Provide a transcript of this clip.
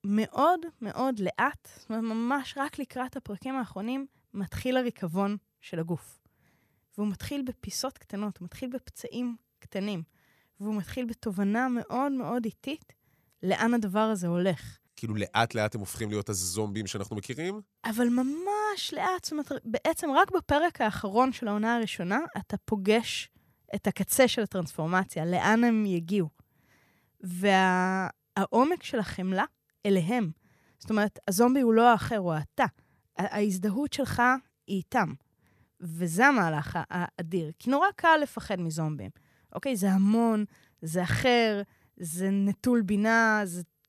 מאוד לאט, זאת אומרת, ממש רק לקראת הפרקים האחרונים, מתחיל הריקבון של הגוף, והוא מתחיל בפיסות קטנות, הוא מתחיל בפצעים קטנים, והוא מתחיל בתובנה מאוד מאוד איטית לאן הדבר הזה הולך. כאילו לאט לאט הם הופכים להיות הזומבים שאנחנו מכירים? אבל ממש לאט, זאת אומרת, בעצם רק בפרק האחרון של העונה הראשונה, אתה פוגש את הקצה של הטרנספורמציה, לאן הם יגיעו. והעומק וה... של החמלה, אליהם. זאת אומרת, הזומבי הוא לא האחר, הוא אתה. ההזדהות שלך היא איתם, וזה המהלך האדיר. כי נורא קל לפחד מזומבים, אוקיי? זה המון, זה אחר, זה נטול בינה, זה